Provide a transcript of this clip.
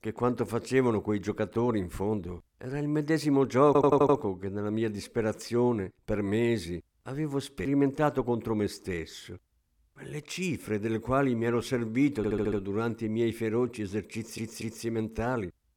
che quanto facevano quei giocatori, in fondo, era il medesimo gioco che, nella mia disperazione, per mesi, avevo sperimentato contro me stesso. Ma le cifre delle quali mi ero servito durante i miei feroci esercizi mentali,